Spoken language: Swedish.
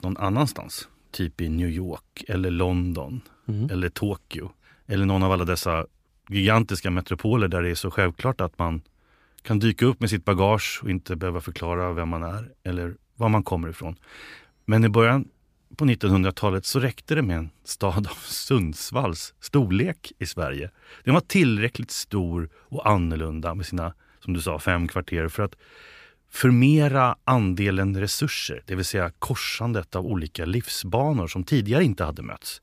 någon annanstans. Typ i New York, eller London, mm. eller Tokyo eller någon av alla dessa gigantiska metropoler där det är så självklart att man kan dyka upp med sitt bagage och inte behöva förklara vem man är eller var man kommer ifrån. Men i början på 1900-talet så räckte det med en stad av Sundsvalls storlek i Sverige. Den var tillräckligt stor och annorlunda med sina, som du sa, fem kvarter för att förmera andelen resurser, det vill säga korsandet av olika livsbanor som tidigare inte hade mötts.